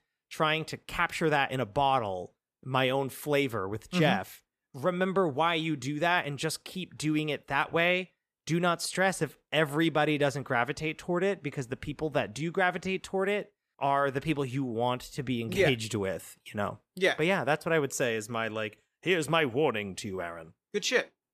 trying to capture that in a bottle my own flavor with jeff mm-hmm. remember why you do that and just keep doing it that way do not stress if everybody doesn't gravitate toward it because the people that do gravitate toward it are the people you want to be engaged yeah. with, you know? Yeah, but yeah, that's what I would say is my like. Here's my warning to you, Aaron. Good shit.